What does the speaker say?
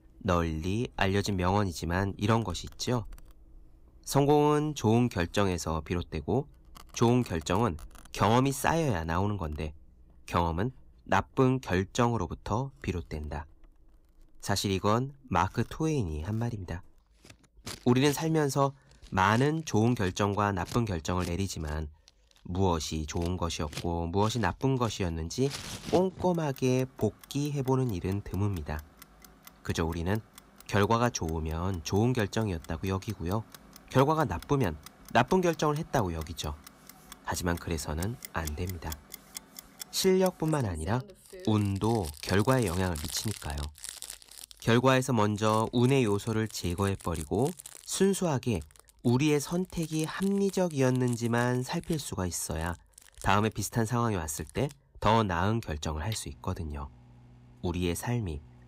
널리 알려진 명언이지만 이런 것이 있죠. 성공은 좋은 결정에서 비롯되고 좋은 결정은 경험이 쌓여야 나오는 건데 경험은 나쁜 결정으로부터 비롯된다. 사실 이건 마크 토웨인이 한 말입니다. 우리는 살면서 많은 좋은 결정과 나쁜 결정을 내리지만 무엇이 좋은 것이었고 무엇이 나쁜 것이었는지 꼼꼼하게 복기해 보는 일은 드뭅니다. 그저 우리는 결과가 좋으면 좋은 결정이었다고 여기고요. 결과가 나쁘면 나쁜 결정을 했다고 여기죠. 하지만 그래서는 안 됩니다. 실력뿐만 아니라 운도 결과에 영향을 미치니까요. 결과에서 먼저 운의 요소를 제거해 버리고 순수하게 우리의 선택이 합리적이었는지만 살필 수가 있어야 다음에 비슷한 상황이 왔을 때더 나은 결정을 할수 있거든요. 우리의 삶이